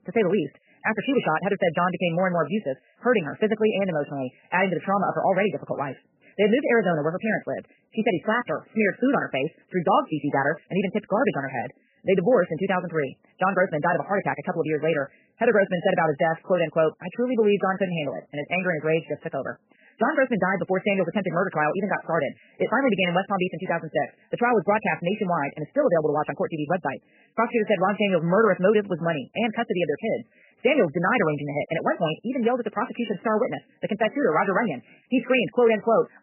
to say the least. After she was shot, Heather said John became more and more abusive, hurting her physically and emotionally, adding to the trauma of her already difficult life. They had moved to Arizona where her parents lived. She said he slapped her, smeared food on her face, threw dog feces at her, and even tipped garbage on her head. They divorced in 2003. John Grossman died of a heart attack a couple of years later. Heather Grossman said about his death, quote unquote, I truly believe John couldn't handle it. And his anger and his rage just took over. John Grossman died before Samuel's attempted murder trial even got started. It finally began in West Palm Beach in 2006. The trial was broadcast nationwide and is still available to watch on Court TV's website. Prosecutors said Ron Samuel's murderous motive was money and custody of their kids samuels denied arranging the hit and at one point even yelled at the prosecution's star witness the confessed shooter roger runyon he screamed quote, end quote